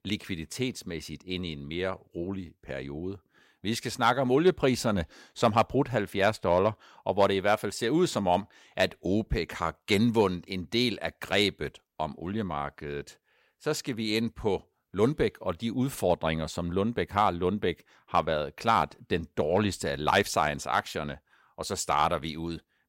likviditetsmæssigt ind i en mere rolig periode. Vi skal snakke om oliepriserne, som har brudt 70 dollar, og hvor det i hvert fald ser ud som om, at OPEC har genvundet en del af grebet om oliemarkedet. Så skal vi ind på Lundbæk og de udfordringer, som Lundbæk har. Lundbæk har været klart den dårligste af life science aktierne, og så starter vi ud